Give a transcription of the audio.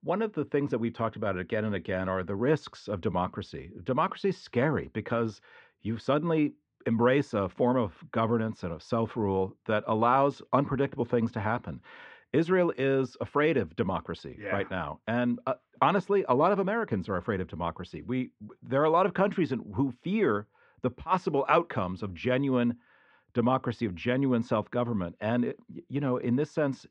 One of the things that we've talked about again and again are the risks of democracy. Democracy is scary because you suddenly embrace a form of governance and of self-rule that allows unpredictable things to happen. Israel is afraid of democracy yeah. right now, and uh, honestly, a lot of Americans are afraid of democracy. We there are a lot of countries in, who fear the possible outcomes of genuine democracy of genuine self-government and it, you know in this sense